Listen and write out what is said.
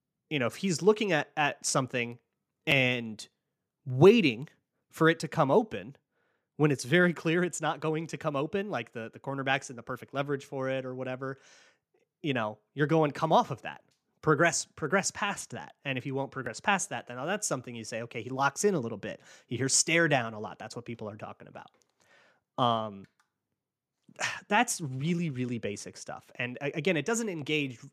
Uh, you know, if he's looking at, at something and waiting for it to come open, when it's very clear it's not going to come open, like the the cornerbacks and the perfect leverage for it or whatever you know you're going to come off of that progress progress past that and if you won't progress past that then oh, that's something you say okay he locks in a little bit you hear stare down a lot that's what people are talking about um, that's really really basic stuff and again it doesn't engage